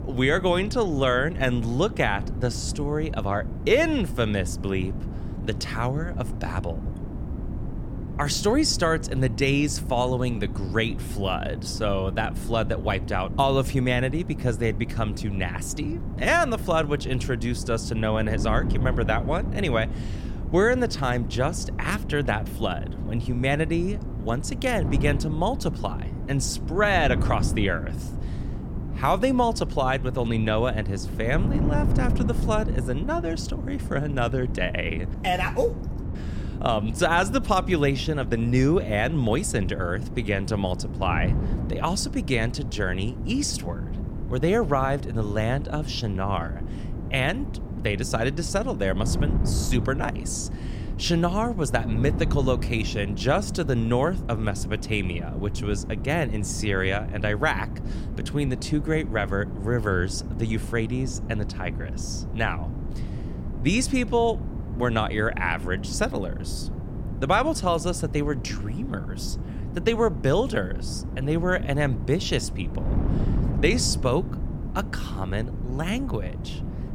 we are going to learn and look at the story of our infamous bleep, the Tower of Babel. Our story starts in the days following the Great Flood. So, that flood that wiped out all of humanity because they had become too nasty. And the flood which introduced us to Noah and his ark. You remember that one? Anyway, we're in the time just after that flood when humanity once again began to multiply and spread across the earth. How they multiplied with only Noah and his family left after the flood is another story for another day. And I, oh! Um, so, as the population of the new and moistened earth began to multiply, they also began to journey eastward, where they arrived in the land of Shinar. And they decided to settle there. Must have been super nice. Shinar was that mythical location just to the north of Mesopotamia, which was again in Syria and Iraq between the two great rever- rivers, the Euphrates and the Tigris. Now, these people were not your average settlers. The Bible tells us that they were dreamers, that they were builders, and they were an ambitious people. They spoke a common language,